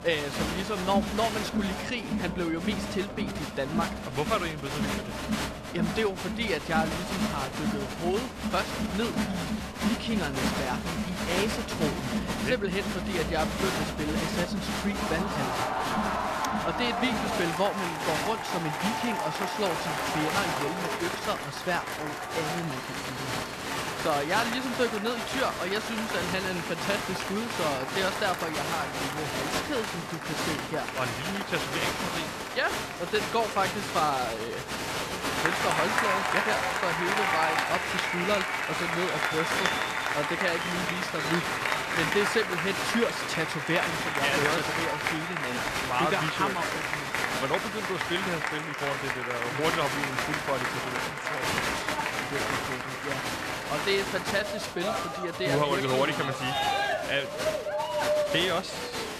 øh, som ligesom, når, når man skulle i krig, han blev jo mest tilbedt i Danmark. Og hvorfor er du egentlig blevet så vild med det? Jamen det er jo fordi, at jeg ligesom har dykket hoved først ned i vikingernes verden, i asetroen. Okay. Simpelthen fordi, at jeg er begyndt at spille Assassin's Creed Valhalla. Og det er et videospil, hvor man går rundt som en viking, og så slår sine fænder ihjel med økser og svær, og andet man kan finde. Så jeg er ligesom dykket ned i Tyr, og jeg synes, at han er en fantastisk skud, så det er også derfor, jeg har en lille halskæde, som du kan se her. Og en lille ny tatovering, kan jeg se. Ja, og den går faktisk fra øh, øh, venstre holdflade ja. her, så hele vejen op til skulderen, og så ned af brystet, og det kan jeg ikke lige vise dig nu. Men det er simpelthen Tyr's tatovering, som jeg ja, har fået tatoveret hele natten. Det gør visuelt. ham ondt nu. Hvornår begyndte du at spille det her spil, i forhold til det der hurtigt har ud i en full body tatovering? I forgårs. Jeg på det, Ja, og det er et fantastisk spil, fordi det du er... Du har rykket hurtigt, en... kan man sige. Uh, det er også...